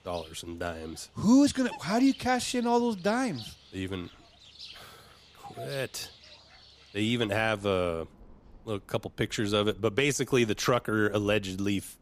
dollars in dimes who is gonna how do you cash in all those dimes they even Quit. They even have a little couple pictures of it. But basically, the trucker allegedly